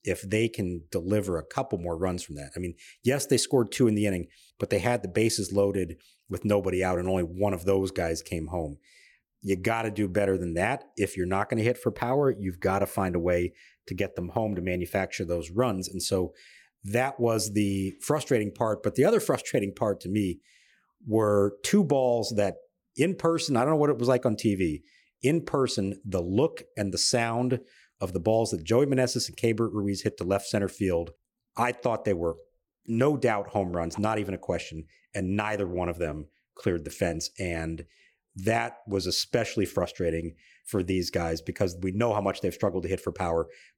If they can deliver a couple more runs from that, I mean, yes, they scored two in the inning, but they had the bases loaded with nobody out and only one of those guys came home you gotta do better than that if you're not gonna hit for power you've gotta find a way to get them home to manufacture those runs and so that was the frustrating part but the other frustrating part to me were two balls that in person i don't know what it was like on tv in person the look and the sound of the balls that joey manessus and Cabert ruiz hit to left center field i thought they were no doubt home runs not even a question and neither one of them cleared the fence and that was especially frustrating for these guys because we know how much they've struggled to hit for power,